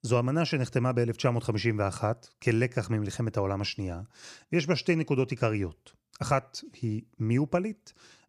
זו אמנה שנחתמה ב-1951 כלקח ממלחמת העולם השנייה. יש בה שתי נקודות עיקריות. אחת היא מיהו פליט,